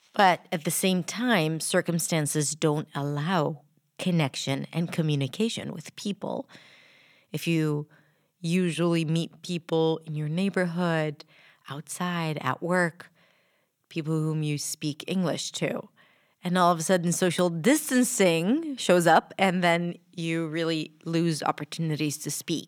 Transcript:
but at the same time, circumstances don't allow connection and communication with people if you usually meet people in your neighborhood outside at work people whom you speak english to and all of a sudden social distancing shows up and then you really lose opportunities to